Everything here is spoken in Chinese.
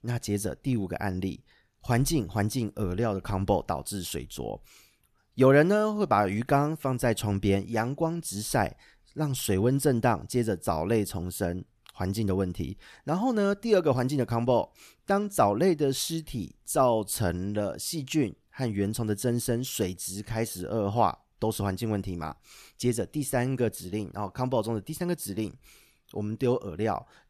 那接着第五个案例，环境环境饵料的 combo 导致水浊。有人呢会把鱼缸放在床边，阳光直晒，让水温震荡，接着藻类重生。环境的问题，然后呢，第二个环境的 combo，当藻类的尸体造成了细菌和原虫的增生，水质开始恶化，都是环境问题嘛。接着第三个指令，然后 combo 中的第三个指令，我们丢饵料